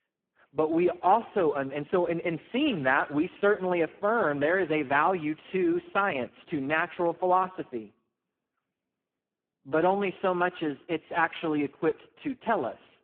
But we also, and so in, in seeing that, we certainly affirm there is a value to science, to natural philosophy, but only so much as it's actually equipped to tell us